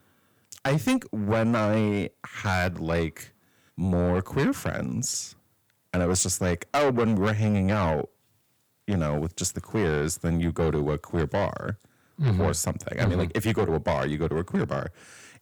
I think when I had like more queer friends, and it was just like, oh, when we're hanging out, you know, with just the queers, then you go to a queer bar mm-hmm. or something. I mm-hmm. mean, like if you go to a bar, you go to a queer bar,